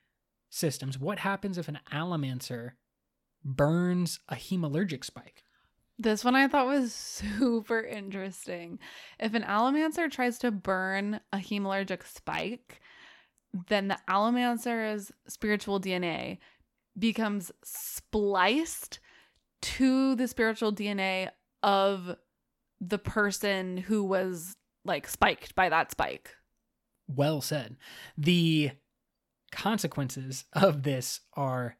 systems what happens if an allomancer burns a hemallergic spike this one I thought was super interesting. If an alomancer tries to burn a hemallergic spike, then the alomancer's spiritual DNA becomes spliced to the spiritual DNA of the person who was like spiked by that spike. Well said. The. Consequences of this are